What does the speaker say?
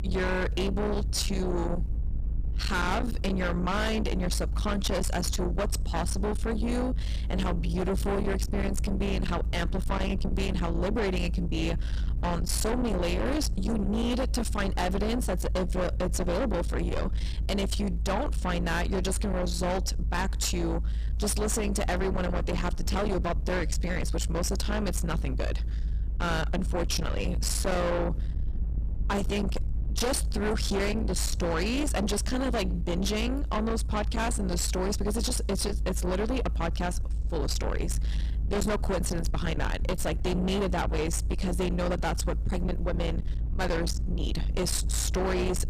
you're able to have in your mind and your subconscious as to what's possible for you and how beautiful your experience can be and how amplifying it can be and how liberating it can be on so many layers you need to find evidence that's if it's available for you and if you don't find that you're just going to result back to just listening to everyone and what they have to tell you about their experience which most of the time it's nothing good uh, unfortunately so i think just through hearing the stories and just kind of like binging on those podcasts and the stories, because it's just, it's just, it's literally a podcast full of stories. There's no coincidence behind that. It's like they made it that way because they know that that's what pregnant women, mothers need is stories